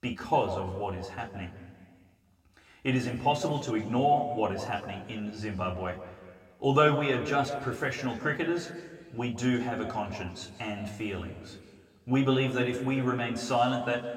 because of what is happening. It is impossible to ignore what is happening in Zimbabwe. Although we are just professional cricketers, we do have a conscience and feelings. We believe that if we remain silent, that